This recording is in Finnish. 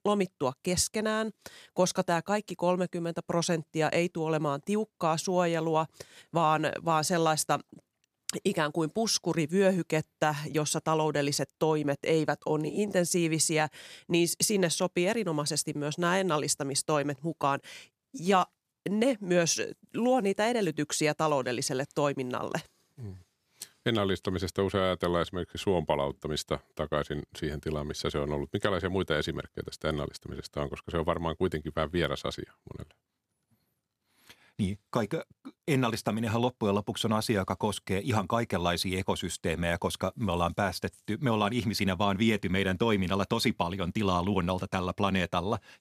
lomittua keskenään, koska tämä kaikki 30 prosenttia ei tule olemaan tiukkaa suojelua, vaan vaan sellaista ikään kuin puskurivyöhykettä, jossa taloudelliset toimet eivät ole niin intensiivisiä, niin sinne sopii erinomaisesti myös nämä ennallistamistoimet mukaan. Ja ne myös luo niitä edellytyksiä taloudelliselle toiminnalle. Ennallistamisesta usein ajatellaan esimerkiksi Suon palauttamista takaisin siihen tilaan, missä se on ollut. Mikälaisia muita esimerkkejä tästä ennallistamisesta on, koska se on varmaan kuitenkin vähän vieras asia monelle? niin kaik- ennallistaminenhan loppujen lopuksi on asia, joka koskee ihan kaikenlaisia ekosysteemejä, koska me ollaan päästetty, me ollaan ihmisinä vaan viety meidän toiminnalla tosi paljon tilaa luonnolta tällä planeetalla.